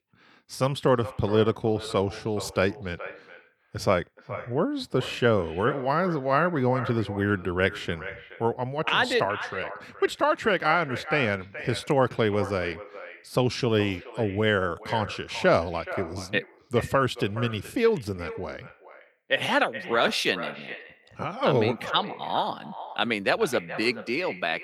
some sort of political, social statement. It's like, where's the show? Where? Why is? Why are we going to this weird direction? We're, I'm watching I Star did, Trek, which Star Trek I understand historically was a socially aware, conscious show. Like it was it, the first in many fields in that way. It had a Russian in it. Oh, I mean, come on. I mean, that was a big deal